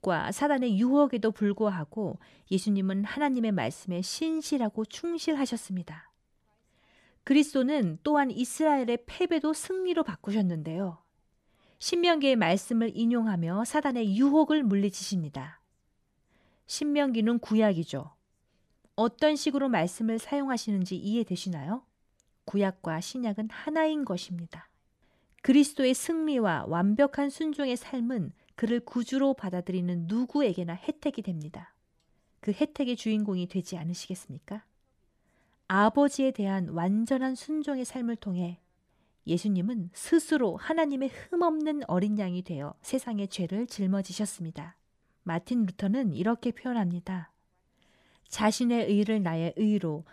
사단의 유혹에도 불구하고 예수님은 하나님의 말씀에 신실하고 충실하셨습니다. 그리스도는 또한 이스라엘의 패배도 승리로 바꾸셨는데요. 신명기의 말씀을 인용하며 사단의 유혹을 물리치십니다. 신명기는 구약이죠. 어떤 식으로 말씀을 사용하시는지 이해되시나요? 구약과 신약은 하나인 것입니다. 그리스도의 승리와 완벽한 순종의 삶은 그를 구주로 받아들이는 누구에게나 혜택이 됩니다. 그 혜택의 주인공이 되지 않으시겠습니까? 아버지에 대한 완전한 순종의 삶을 통해 예수님은 스스로 하나님의 흠없는 어린 양이 되어 세상의 죄를 짊어지셨습니다. 마틴 루터는 이렇게 표현합니다. 자신의 의를 나의 의로